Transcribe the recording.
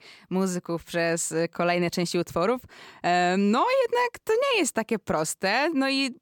muzyków przez kolejne części utworów. No jednak to nie jest takie proste. No i